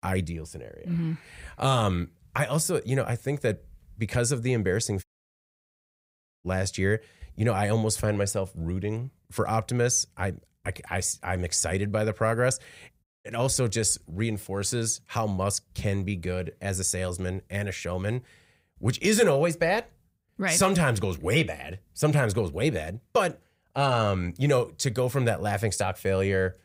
Ideal scenario. Mm-hmm. Um, I also, you know, I think that because of the embarrassing failures last year, you know, I almost find myself rooting for Optimus. I, I, I, I'm excited by the progress. it also just reinforces how Musk can be good as a salesman and a showman, which isn't always bad. Right. Sometimes goes way bad. Sometimes goes way bad. But, um, you know, to go from that laughing stock failure